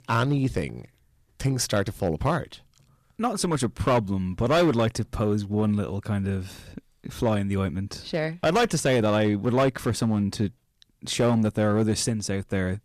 anything, things start to fall apart. Not so much a problem, but I would like to pose one little kind of fly in the ointment. Sure. I'd like to say that I would like for someone to show them that there are other sins out there